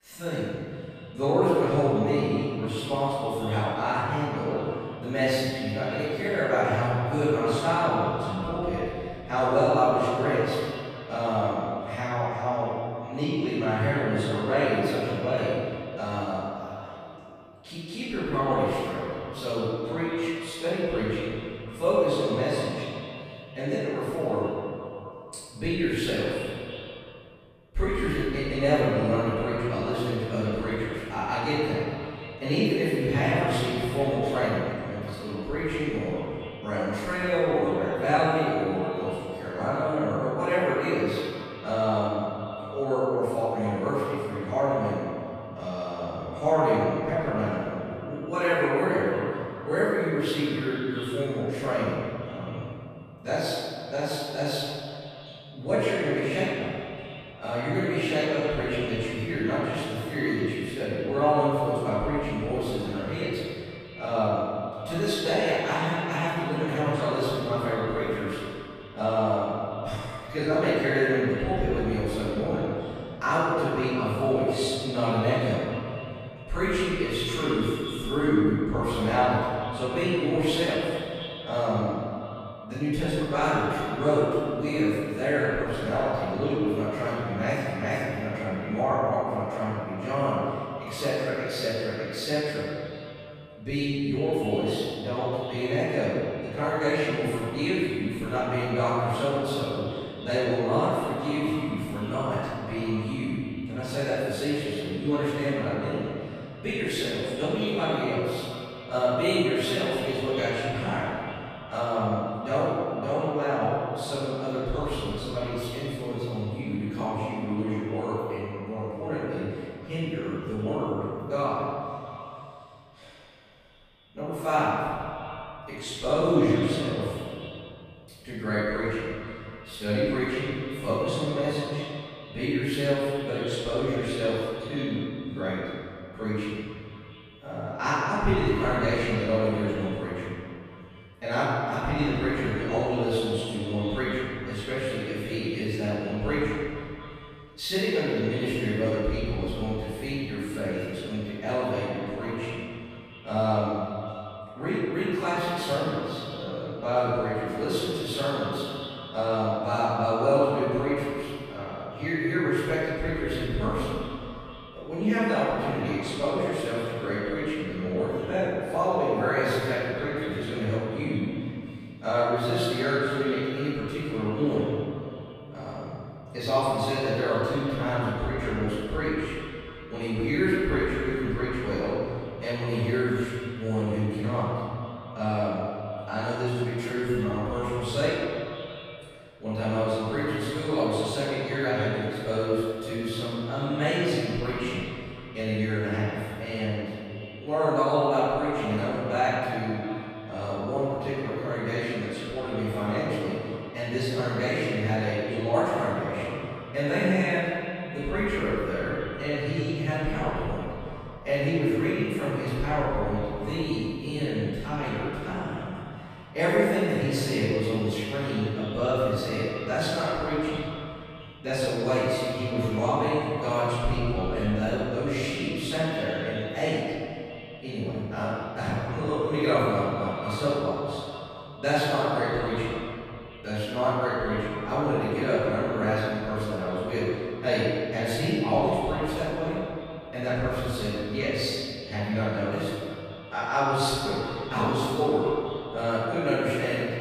thing. The Lord is going to hold me responsible for how I handle the message. He's not going to care about how good my style was in the pulpit, how well I was dressed um how how neatly my hair was arrayed in such a way uh keep keep your priorities straight, so preach, study preaching, focus on the message, and then number four, be yourself. Preachers inevitably learn to preach by listening to other preachers. I, I get that, and even if you have received formal training at the Memphis School of Preaching or Brown Trail or Bear Valley or Coastal Carolina or, or whatever it is, um, or or Faulkner University, Freed Hardeman, uh, Harding Pepperdine, whatever, wherever, wherever you received your, your formal training, um, that's, that's that's what you're going to be shaped by. Uh, you're going to be shaped by the preaching that you hear, not just the theory that you've studied. We're all influenced by preaching voices in our heads. Um, to this day, I have I have to limit how much I listen to my favorite preachers, because um, I may carry them into the pulpit with me on Sunday morning. I want to be a voice, not an echo. Preaching is truth through personality. So be yourself. Um, the New Testament writers wrote with their personality. Luke was not trying to be Matthew. Matthew was not trying to be Mark. Mark was not trying to be John, etc., etc., etc. Be your voice. Don't be an echo. The congregation will forgive you for not being Dr. So and so. They will not forgive you for not being you. And I say that facetiously. You understand what I mean. Be yourself. Don't be anybody else. Uh, being yourself is what got you hired. Um. Don't don't allow some other person and somebody's influence on you to cause you to lose your work, and more importantly, hinder the word of God. Number five, expose yourself to great preaching. Study preaching. Focus on the message. Be yourself, but expose yourself to great preaching. Uh, I I pity the congregation that only hears one preacher. And I, I pity the preacher who only listens to one preacher, especially if he is that one preacher. Sitting under the ministry of other people is going to feed your faith and it's going to elevate your preaching. Um, read, read classic sermons uh, by other preachers, listen to sermons um, by, by well to do preachers, uh, hear, hear respected preachers in person. When you have the opportunity, expose yourself to great preaching. The more, the better. Following various effective preachers is going to help you uh, resist the urge to mimic any particular one. Um, it's often said that there are two times a preacher wants to preach when he hears a preacher who can preach well, and when he hears one who cannot. Um, I know this to be true for my own personal sake one time i was in preaching school i was the second year i had been exposed to some amazing preaching in a year and a half and learned all about preaching and i went back to uh, one particular congregation that supported me financially and this congregation had a it was a large congregation and they had the preacher up there and he had a powerpoint and he was reading from his powerpoint the entire time Everything that he said was on the screen above his head. That's not preaching. That's a waste. He was robbing God's people, and though those sheep sat there and ate, anyway, I have, let me get off my, my, my soapbox. That's not great preaching. That's not great preaching. I wanted to get up, and I remember asking the person that I was with, "Hey, has he always preached that way?" And that person said, "Yes. Have you not noticed?" I, I was, I was floored. Uh couldn't understand it,